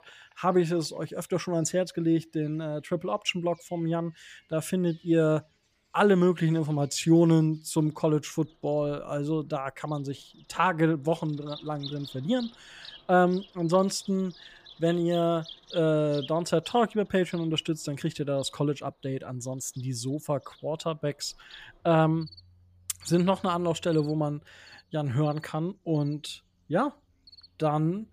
habe ich es euch öfter schon ans Herz gelegt, den äh, Triple Option Block vom Jan. Da findet ihr. Alle möglichen Informationen zum College Football. Also, da kann man sich Tage, Wochen dr- lang drin verlieren. Ähm, ansonsten, wenn ihr äh, Downside Talk über Patreon unterstützt, dann kriegt ihr da das College Update. Ansonsten, die Sofa Quarterbacks ähm, sind noch eine Anlaufstelle, wo man Jan hören kann. Und ja, dann